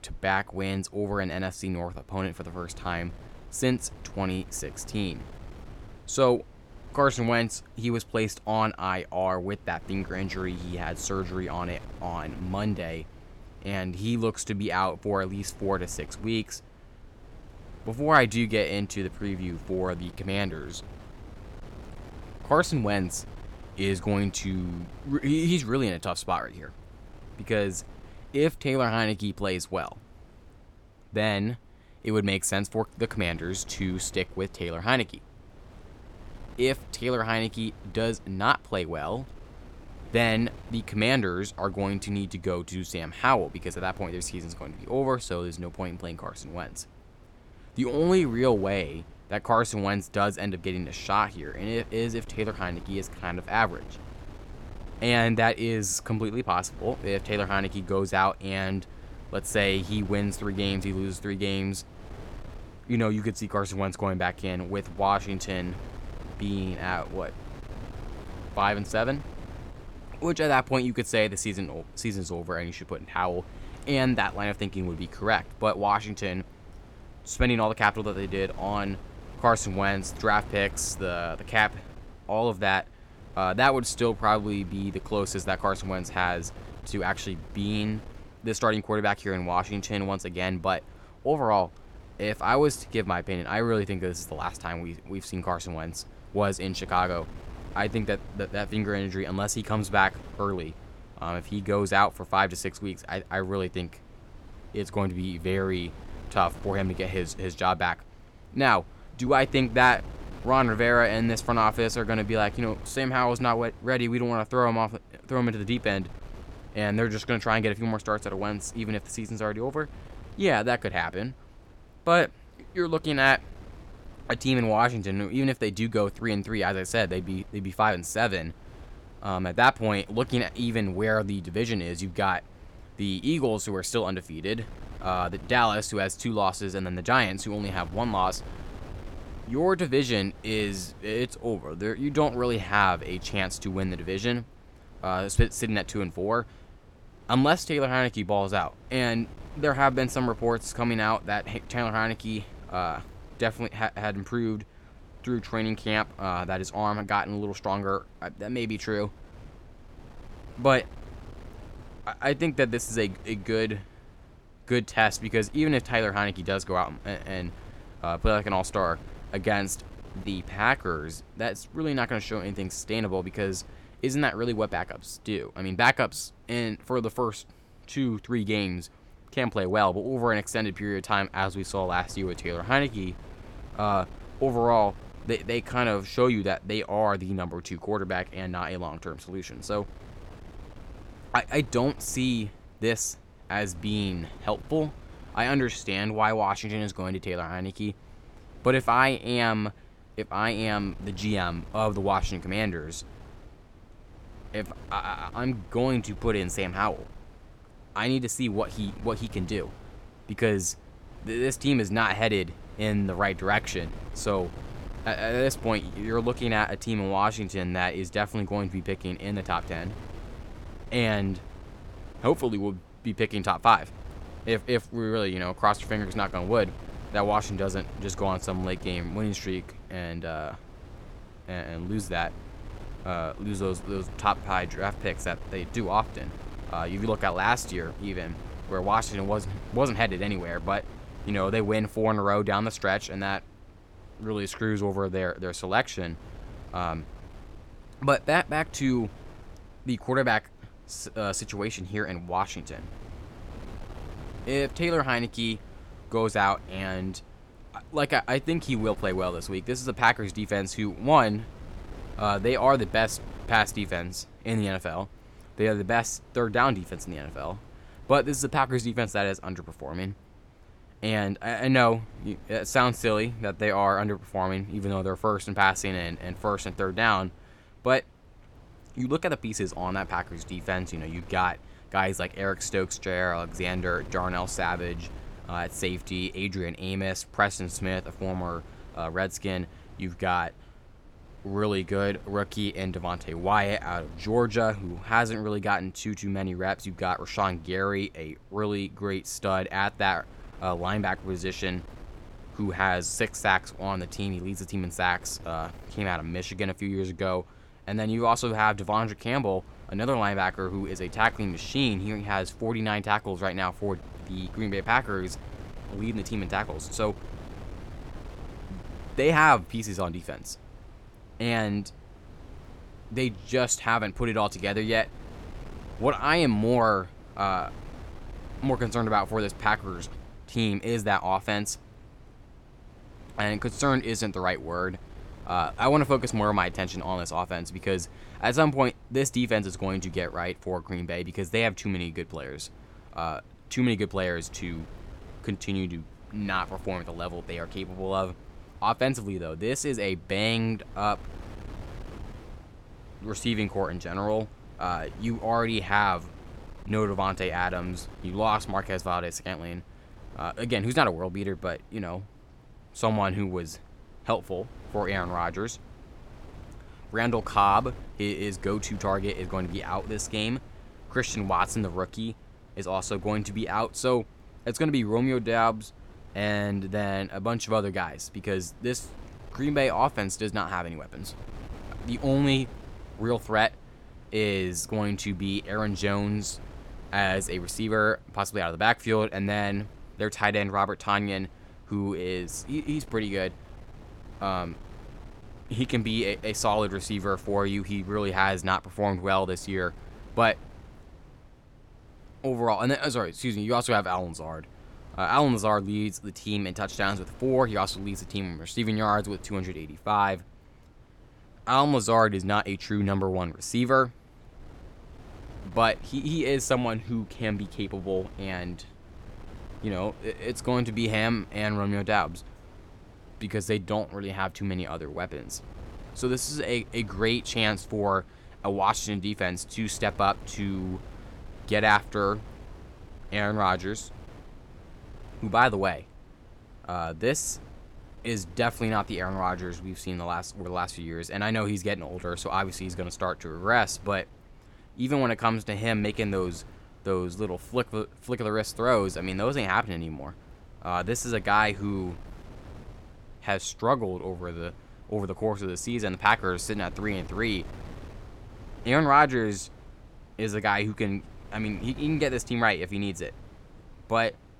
to back wins over an NFC North opponent for the first time since 2016. So, Carson Wentz, he was placed on IR with that finger injury. He had surgery on it on Monday, and he looks to be out for at least four to six weeks. Before I do get into the preview for the Commanders, Carson Wentz is going to, he's really in a tough spot right here. Because if Taylor Heineke plays well, then it would make sense for the Commanders to stick with Taylor Heineke. If Taylor Heineke does not play well, then the commanders are going to need to go to Sam Howell because at that point their season is going to be over. So there's no point in playing Carson Wentz. The only real way that Carson Wentz does end up getting a shot here and it is if Taylor Heineke is kind of average. And that is completely possible. If Taylor Heineke goes out and, let's say, he wins three games, he loses three games, you know, you could see Carson Wentz going back in with Washington. Being at what five and seven, which at that point you could say the season season's over and you should put in Howell, and that line of thinking would be correct. But Washington spending all the capital that they did on Carson Wentz, the draft picks, the the cap, all of that, uh, that would still probably be the closest that Carson Wentz has to actually being the starting quarterback here in Washington once again. But overall, if I was to give my opinion, I really think this is the last time we, we've seen Carson Wentz. Was in Chicago. I think that, that that finger injury, unless he comes back early, um, if he goes out for five to six weeks, I, I really think it's going to be very tough for him to get his, his job back. Now, do I think that Ron Rivera and this front office are going to be like, you know, Sam Howell's not ready. We don't want to throw him off, throw him into the deep end. And they're just going to try and get a few more starts at of once, even if the season's already over? Yeah, that could happen. But you're looking at. A team in Washington, even if they do go three and three, as I said, they'd be they'd be five and seven. Um, at that point, looking at even where the division is, you've got the Eagles who are still undefeated, uh, the Dallas who has two losses, and then the Giants who only have one loss. Your division is it's over. There, you don't really have a chance to win the division. Uh, sitting at two and four, unless Taylor Heineke balls out, and there have been some reports coming out that Taylor Heineke. Uh, Definitely ha- had improved through training camp. Uh, that his arm had gotten a little stronger. I, that may be true, but I, I think that this is a, a good good test because even if Tyler Heineke does go out and, and uh, play like an all star against the Packers, that's really not going to show anything sustainable because isn't that really what backups do? I mean, backups and for the first two three games can play well but over an extended period of time as we saw last year with taylor heineke uh overall they, they kind of show you that they are the number two quarterback and not a long-term solution so i i don't see this as being helpful i understand why washington is going to taylor heineke but if i am if i am the gm of the washington commanders if I, I, i'm going to put in sam howell I need to see what he what he can do, because th- this team is not headed in the right direction. So at, at this point, you're looking at a team in Washington that is definitely going to be picking in the top ten, and hopefully we'll be picking top five. If, if we really, you know, cross your fingers, knock on wood, that Washington doesn't just go on some late game winning streak and uh, and, and lose that uh, lose those those top high draft picks that they do often. Uh, if you look at last year, even where Washington wasn't wasn't headed anywhere, but you know they win four in a row down the stretch, and that really screws over their their selection. Um, but back back to the quarterback uh, situation here in Washington. If Taylor Heineke goes out and like I, I think he will play well this week, this is a Packers' defense who won. Uh, they are the best pass defense in the NFL. They are the best third down defense in the NFL, but this is a Packers defense that is underperforming, and I, I know it sounds silly that they are underperforming, even though they're first in passing and, and first and third down, but you look at the pieces on that Packers defense, you know, you've got guys like Eric Stokes, J.R. Alexander, Darnell Savage uh, at safety, Adrian Amos, Preston Smith, a former uh, Redskin, you've got... Really good rookie in Devontae Wyatt out of Georgia who hasn't really gotten too, too many reps. You've got Rashawn Gary, a really great stud at that uh, linebacker position who has six sacks on the team. He leads the team in sacks. Uh, came out of Michigan a few years ago. And then you also have Devondra Campbell, another linebacker who is a tackling machine. He has 49 tackles right now for the Green Bay Packers, leading the team in tackles. So they have pieces on defense. And they just haven't put it all together yet. What I am more uh, more concerned about for this Packers team is that offense. And concern isn't the right word. Uh, I want to focus more of my attention on this offense because at some point, this defense is going to get right for Green Bay because they have too many good players, uh, too many good players to continue to not perform at the level they are capable of. Offensively, though, this is a banged up receiving court in general. Uh, you already have no Devontae Adams. You lost Marquez Valdez to uh Again, who's not a world beater, but, you know, someone who was helpful for Aaron Rodgers. Randall Cobb, his go to target, is going to be out this game. Christian Watson, the rookie, is also going to be out. So it's going to be Romeo Dabbs. And then a bunch of other guys because this Green Bay offense does not have any weapons. The only real threat is going to be Aaron Jones as a receiver, possibly out of the backfield. And then their tight end, Robert Tanyan, who is he, he's pretty good. Um, He can be a, a solid receiver for you. He really has not performed well this year. But overall, and then, oh, sorry, excuse me, you also have Alan Zard. Uh, Alan Lazard leads the team in touchdowns with four. He also leads the team in receiving yards with 285. Alan Lazard is not a true number one receiver, but he, he is someone who can be capable. And, you know, it, it's going to be him and Romeo Dobbs because they don't really have too many other weapons. So, this is a, a great chance for a Washington defense to step up to get after Aaron Rodgers. Who, by the way, uh, this is definitely not the Aaron Rodgers we've seen the last over the last few years. And I know he's getting older, so obviously he's going to start to regress. But even when it comes to him making those those little flick flick of the wrist throws, I mean, those ain't happening anymore. Uh, this is a guy who has struggled over the over the course of the season. The Packers sitting at three and three. Aaron Rodgers is a guy who can. I mean, he, he can get this team right if he needs it, but.